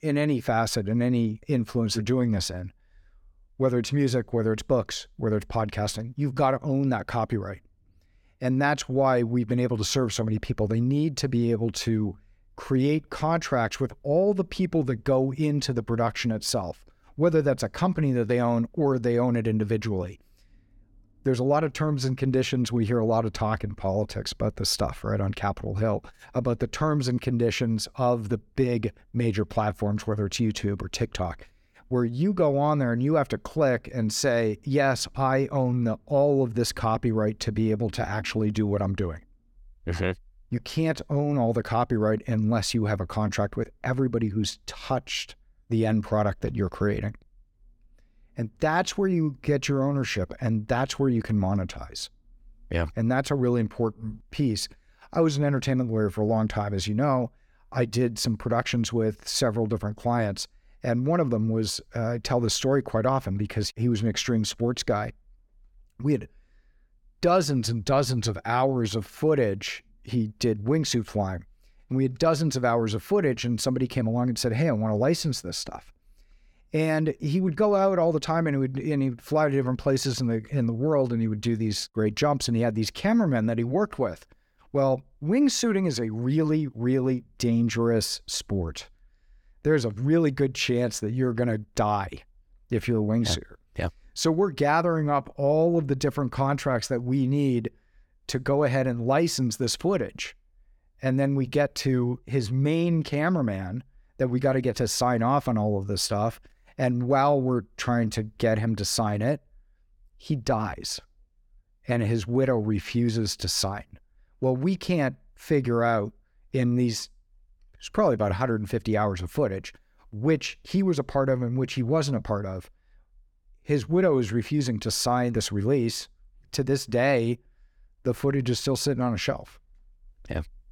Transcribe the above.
in any facet in any influence they're doing this in, whether it's music, whether it's books, whether it's podcasting, you've got to own that copyright. And that's why we've been able to serve so many people. They need to be able to create contracts with all the people that go into the production itself, whether that's a company that they own or they own it individually. There's a lot of terms and conditions. We hear a lot of talk in politics about this stuff, right on Capitol Hill, about the terms and conditions of the big major platforms, whether it's YouTube or TikTok, where you go on there and you have to click and say, Yes, I own the, all of this copyright to be able to actually do what I'm doing. Mm-hmm. You can't own all the copyright unless you have a contract with everybody who's touched the end product that you're creating. And that's where you get your ownership, and that's where you can monetize. Yeah, and that's a really important piece. I was an entertainment lawyer for a long time, as you know. I did some productions with several different clients, and one of them was—I uh, tell this story quite often—because he was an extreme sports guy. We had dozens and dozens of hours of footage. He did wingsuit flying, and we had dozens of hours of footage. And somebody came along and said, "Hey, I want to license this stuff." And he would go out all the time and he would, and he would fly to different places in the, in the world and he would do these great jumps and he had these cameramen that he worked with. Well, wingsuiting is a really, really dangerous sport. There's a really good chance that you're going to die if you're a wingsuiter. Yeah. yeah. So we're gathering up all of the different contracts that we need to go ahead and license this footage. And then we get to his main cameraman that we got to get to sign off on all of this stuff. And while we're trying to get him to sign it, he dies and his widow refuses to sign. Well, we can't figure out in these, it's probably about 150 hours of footage, which he was a part of and which he wasn't a part of. His widow is refusing to sign this release. To this day, the footage is still sitting on a shelf. Yeah.